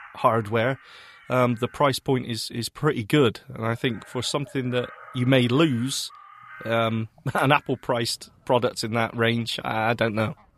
hardware, um, the price point is is pretty good. And I think for something that you may lose, um, an Apple priced product in that range, I, I don't know.